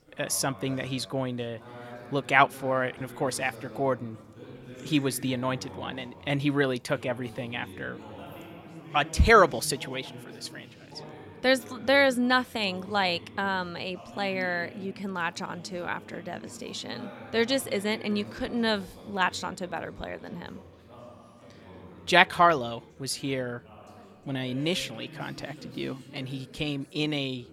uh, something that he's going to look out for, and of course, after Gordon, he was the anointed one, and and he really took everything after a terrible situation for this franchise. There's there is nothing like um, a player you can latch onto after devastation. There just isn't, and you couldn't have latched onto a better player than him. Jack Harlow was here when I initially contacted you, and he came in a.